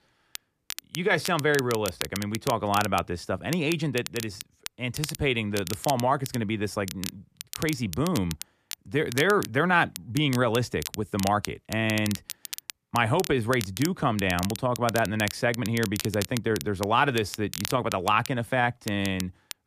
you guys sound very realistic i mean we talk a lot about this stuff any agent that, that is anticipating the, the fall market's going to be this like crazy boom they're, they're, they're not being realistic with the market and my hope is rates do come down we'll talk about that in the next segment here because i think there, there's a lot of this that you talk about the lock-in effect and